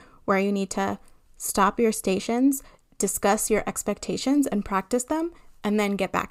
where you need to stop your stations, discuss your expectations and practice them and then get